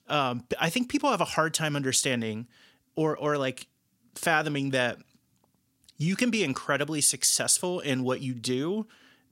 i think people have a hard time understanding or or like fathoming that you can be incredibly successful in what you do